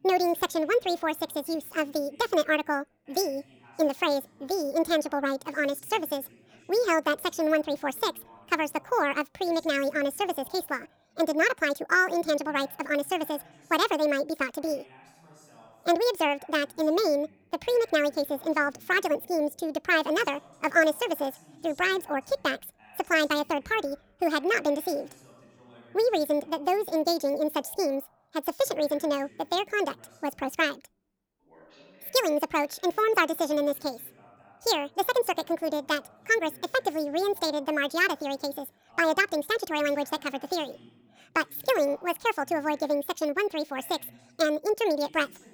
Noting Section 1346's use of the definite article, the, in the phrase, the Intangible Right of Honest Services, we held that Section 1346 covers the core of pre McNally Honest Services case law and did not apply to all intangible rights of honest services, whatever they might be thought to be. And we observed that, in the main, the pre McNally cases involved fraudulent schemes to deprive another of honest services through bribes or kickbacks supplied by a third party who had not been deceived. We reasoned that those engaging in such schemes had sufficient reason to know that their conduct was proscribed. Skilling's approach informs our decision in this case. Here, the Second Circuit concluded that Congress effectively reinstated the Margiata theory cases by adopting statutory language that covered the theory. But Skilling was careful to avoid giving Section 1346 an intermediate breadth